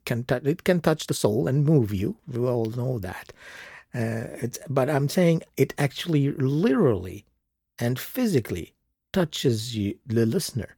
can touch it can touch the soul and move you we all know that uh, it's, but i'm saying it actually literally and physically touches you, the listener